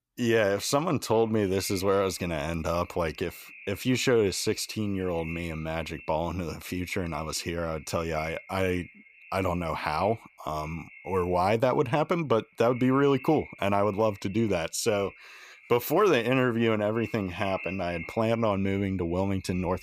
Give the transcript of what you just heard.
Yeah, if someone told me this is where I was going to end up, like if if you showed a sixteen year old me a magic ball into the future and I was here, I would tell you I I I don't know how um or why that would happen, but that would be really cool, and I would love to do that. So before the interview and everything happened, I had planned on moving to Wilmington, North